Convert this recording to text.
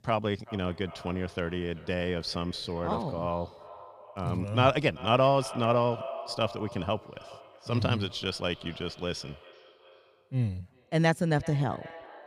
probably, you know, a good 20 or 30 a day of some sort oh. of call. Um, mm-hmm. not again, not all, it's not all stuff that we can help with. Sometimes mm. it's just like, you just listen. mm. And that's enough to help.